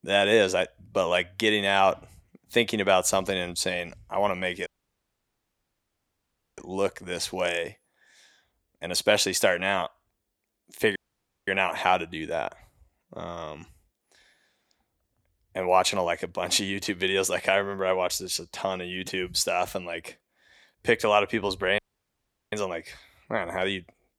that is I but like getting out thinking about something and saying I want to make it look this way and especially starting out figuring out how to do that um and watching a, like a bunch of YouTube videos, like I remember I watched just a ton of YouTube stuff and like picked a lot of people's brains on like man, how do you